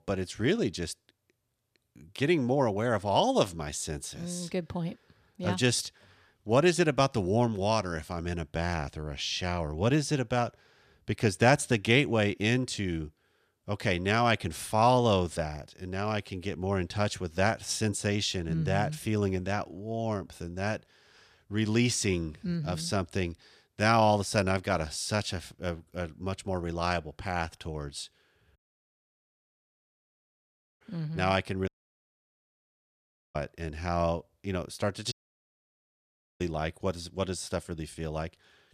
but it's really just getting more aware of all of my senses. Good point. Yeah. Of just what is it about the warm water if I'm in a bath or a shower? What is it about? Because that's the gateway into, okay, now I can follow that and now I can get more in touch with that sensation and mm-hmm. that feeling and that warmth and that releasing mm-hmm. of something now all of a sudden i've got a such a, a, a much more reliable path towards mm-hmm. now i can really what and how you know start to just really like what is what does stuff really feel like